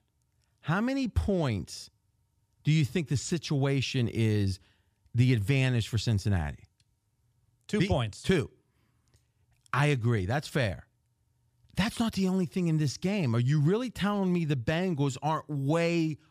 How many points do you think the situation is the advantage for Cincinnati? Two the, points. Two. I agree. That's fair. That's not the only thing in this game. Are you really telling me the Bengals aren't way